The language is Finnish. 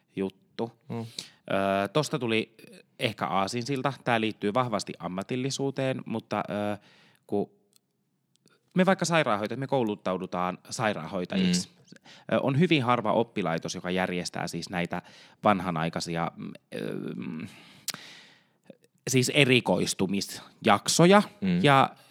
juttu. Mm. Ö, tosta tuli ehkä Aasinsilta. Tämä liittyy vahvasti ammatillisuuteen, mutta ö, kun... Me vaikka sairaanhoitajat, me kouluttaudutaan sairaanhoitajiksi. Mm. Ö, on hyvin harva oppilaitos, joka järjestää siis näitä vanhanaikaisia... Ö, siis erikoistumisjaksoja, mm. ja,